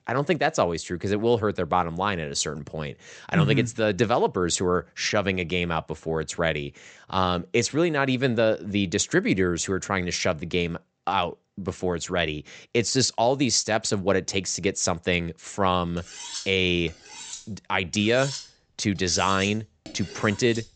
I don't think that's always true because it will hurt their bottom line at a certain point. I don't mm-hmm. think it's the developers who are shoving a game out before it's ready. Um, it's really not even the the distributors who are trying to shove the game out before it's ready. It's just all these steps of what it takes to get something from a d- idea to design, to printed